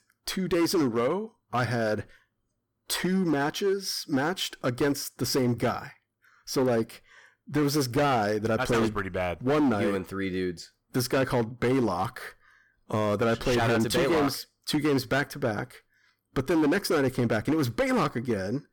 two days in a row i had two matches matched against the same guy so like there was this guy that i that played pretty bad one night you and three dudes this guy called baylock uh, that i played two games two games back to back but then the next night i came back and it was baylock again